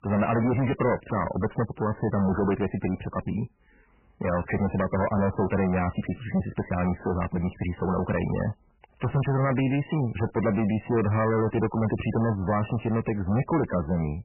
To znamená, ale věřím, že pro třeba obecnou populaci tam můžou být věci, které překapí. Jo, včetně třeba toho, ano, jsou tady nějakí příslušníci speciálních sil západních, kteří jsou na Ukrajině. To jsem četl na BBC, že podle BBC odhalili ty dokumenty přítomnost zvláštních jednotek z několika zemí